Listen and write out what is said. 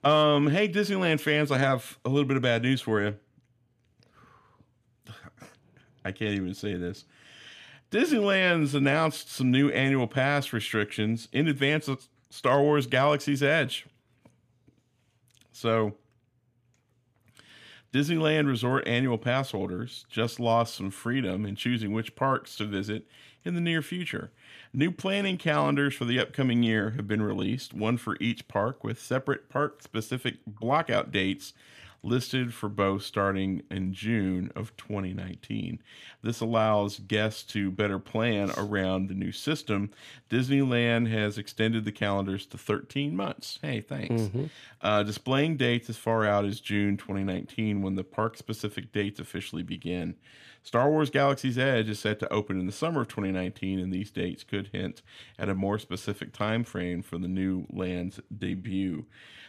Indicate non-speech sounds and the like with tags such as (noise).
Um, hey Disneyland fans, I have a little bit of bad news for you. (sighs) I can't even say this. Disneyland's announced some new annual pass restrictions in advance of Star Wars Galaxy's Edge. So, Disneyland Resort annual pass holders just lost some freedom in choosing which parks to visit in the near future. New planning calendars for the upcoming year have been released, one for each park with separate park specific blockout dates. Listed for both starting in June of 2019. This allows guests to better plan around the new system. Disneyland has extended the calendars to 13 months. Hey, thanks. Mm-hmm. Uh, displaying dates as far out as June 2019 when the park specific dates officially begin star wars galaxy's edge is set to open in the summer of 2019 and these dates could hint at a more specific time frame for the new lands debut